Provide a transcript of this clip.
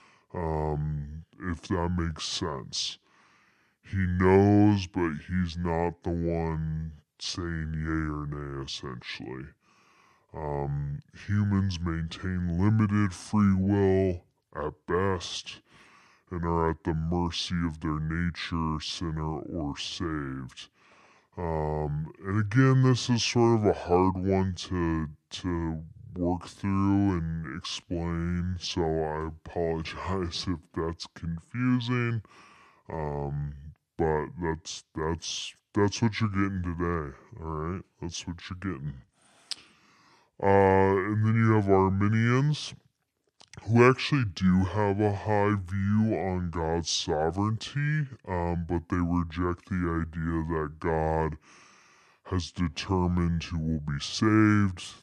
Um, if that makes sense. He knows, but he's not the one saying yay or nay, essentially. Um humans maintain limited free will at best and are at the mercy of their nature, sinner or saved. Um, and again, this is sort of a hard one to, to work through and explain, so I apologize if that's confusing. Um, but that's that's, that's what you're getting today, all right? That's what you're getting. Uh, and then you have Arminians, who actually do have a high view on God's sovereignty, um, but they reject the idea that God has determined who will be saved.